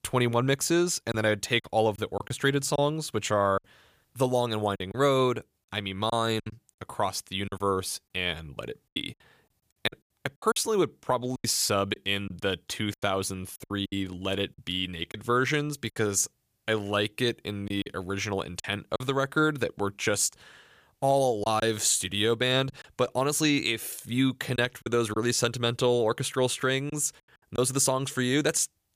mixes and then I'd take all of the orchestrated songs, which are The Long and Winding Road, I Mean Mine, Across the Universe, and Let It Be. I personally would probably sub in the two thousand three "Let It Be" naked versions because I like it in the original intent of the record that were just all a live studio band. But honestly, if you connect with those really sentimental orchestral strings, those are the songs for you. That's